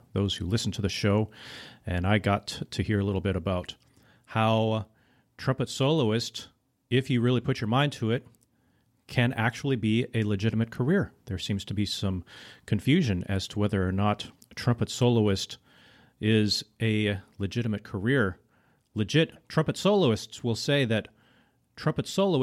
those who listen to the show. And I got t- to hear a little bit about how trumpet soloist, if you really put your mind to it, can actually be a legitimate career. There seems to be some confusion as to whether or not trumpet soloist is a legitimate career. Legit trumpet soloists will say that trumpet